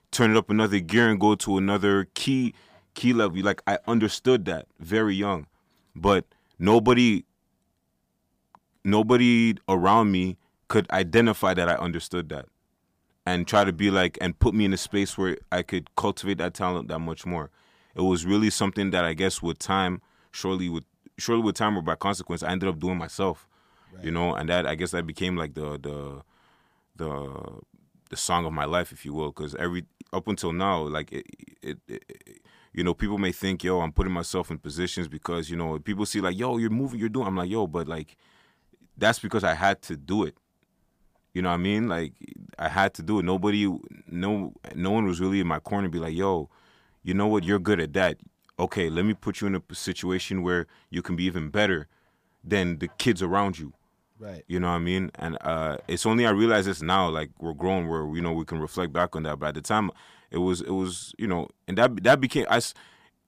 turn it up another gear and go to another key key level like I understood that very young but nobody nobody around me could identify that I understood that and try to be like and put me in a space where I could cultivate that talent that much more it was really something that I guess with time surely with surely with time or by consequence I ended up doing myself right. you know and that I guess that became like the the the the song of my life, if you will, because every up until now, like it, it, it, you know, people may think, yo, I'm putting myself in positions because you know, people see like, yo, you're moving, you're doing. I'm like, yo, but like, that's because I had to do it. You know what I mean? Like, I had to do it. Nobody, no, no one was really in my corner. And be like, yo, you know what? You're good at that. Okay, let me put you in a situation where you can be even better than the kids around you. Right. You know what I mean? And uh it's only I realize this now like we're grown where you know we can reflect back on that but at the time it was it was you know and that that became I